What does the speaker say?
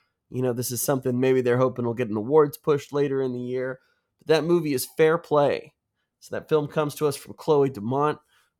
you know this is something maybe they're hoping will get an awards push later in the year but that movie is fair play so that film comes to us from chloe demont